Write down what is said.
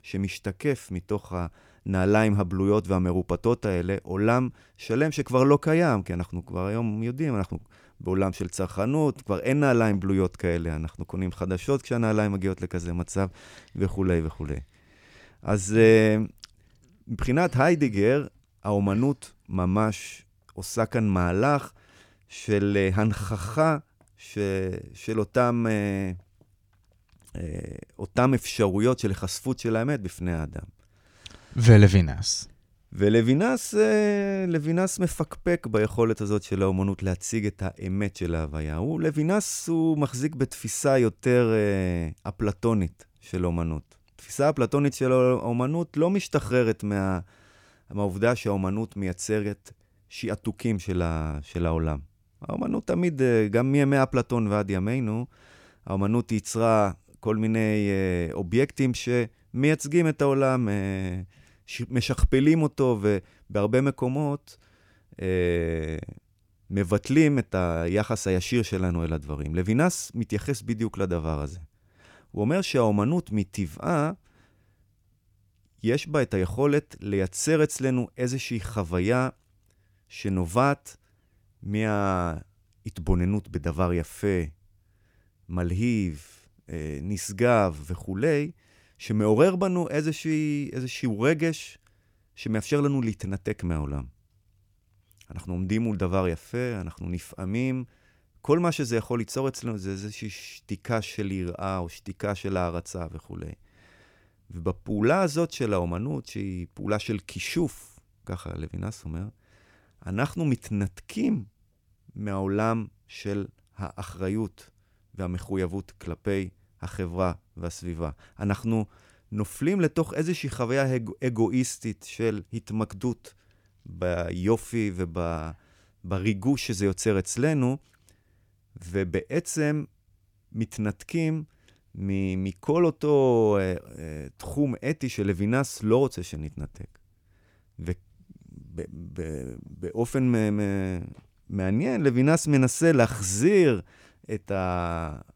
שמשתקף מתוך הנעליים הבלויות והמרופתות האלה, עולם שלם שכבר לא קיים, כי אנחנו כבר היום יודעים, אנחנו בעולם של צרכנות, כבר אין נעליים בלויות כאלה, אנחנו קונים חדשות כשהנעליים מגיעות לכזה מצב, וכולי וכולי. אז... מבחינת היידיגר, האומנות ממש עושה כאן מהלך של הנכחה ש... של אותם, אה, אה, אותם אפשרויות של החשפות של האמת בפני האדם. ולווינס. ולווינס אה, מפקפק ביכולת הזאת של האומנות להציג את האמת של ההוויה. לווינס הוא מחזיק בתפיסה יותר אה, אפלטונית של אומנות. התפיסה האפלטונית של האומנות לא משתחררת מה... מהעובדה שהאומנות מייצרת שיעתוקים של, ה... של העולם. האומנות תמיד, גם מימי אפלטון ועד ימינו, האומנות ייצרה כל מיני אובייקטים שמייצגים את העולם, משכפלים אותו, ובהרבה מקומות אה... מבטלים את היחס הישיר שלנו אל הדברים. לוינס מתייחס בדיוק לדבר הזה. הוא אומר שהאומנות מטבעה, יש בה את היכולת לייצר אצלנו איזושהי חוויה שנובעת מההתבוננות בדבר יפה, מלהיב, נשגב וכולי, שמעורר בנו איזושהי, איזשהו רגש שמאפשר לנו להתנתק מהעולם. אנחנו עומדים מול דבר יפה, אנחנו נפעמים. כל מה שזה יכול ליצור אצלנו זה איזושהי שתיקה של יראה או שתיקה של הערצה וכו'. ובפעולה הזאת של האומנות, שהיא פעולה של כישוף, ככה לוינאס אומר, אנחנו מתנתקים מהעולם של האחריות והמחויבות כלפי החברה והסביבה. אנחנו נופלים לתוך איזושהי חוויה אגואיסטית של התמקדות ביופי ובריגוש שזה יוצר אצלנו, ובעצם מתנתקים מכל אותו תחום אתי שלווינס לא רוצה שנתנתק. ובאופן מעניין, לוינס מנסה להחזיר את